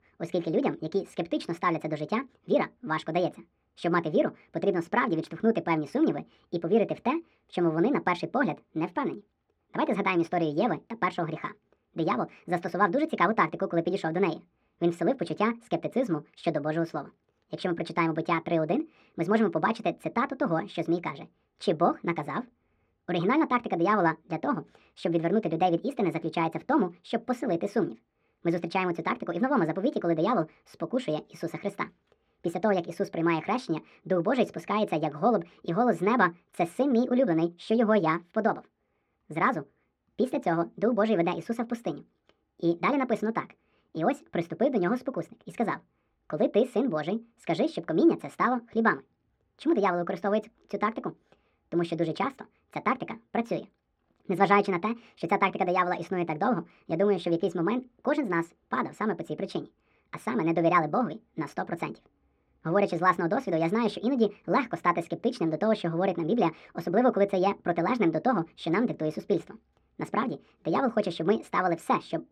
оскільки людям, які скептично ставляться до життя, віра важко дається. Щоб мати віру, потрібно справді відштовхнути певні сумніви і повірити в те, в чому вони на перший погляд не впевнені. Давайте згадаємо історію Єви та Першого гріха. Диявол застосував дуже цікаву тактику, коли підійшов до неї. Він вселив почуття скептицизму щодо Божого Слова. Якщо ми прочитаємо биття 3.1, ми зможемо побачити цитату того, що Змій каже, Чи Бог наказав. Оригінальна тактика диявола для того, щоб відвернути людей від істини, заключається в тому, щоб поселити сумнів. Ми зустрічаємо цю тактику і в новому заповіті, коли диявол спокушує Ісуса Христа. Після того, як Ісус приймає хрещення, Дух Божий спускається як голуб, і голос з неба. Це син мій улюблений, що його я вподобав. Зразу, після цього, Дух Божий веде Ісуса в пустиню. І далі написано так. І ось приступив до нього спокусник і сказав Коли ти син Божий, скажи, щоб коміння це стало хлібами. Чому диявол використовує цю тактику? Тому що дуже часто ця тактика працює. Незважаючи на те, що ця тактика диявола існує так довго, я думаю, що в якийсь момент кожен з нас падав саме по цій причині, а саме не довіряли Богові на 100%. Говорячи з власного досвіду, я знаю, що іноді легко стати скептичним до того, що говорить нам Біблія, особливо коли це є протилежним до того, що нам диктує суспільство. Насправді, диявол хоче, щоб ми ставили все, що